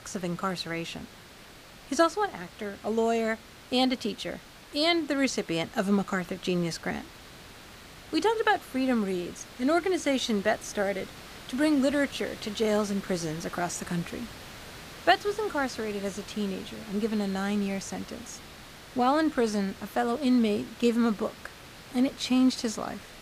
of incarceration. He's also an actor, a lawyer, and a teacher, and the recipient of a MacArthur Genius Grant. We talked about Freedom Reads, an organization Betts started to bring literature to jails and prisons across the country betts was incarcerated as a teenager and given a nine year sentence while in prison a fellow inmate gave him a book and it changed his life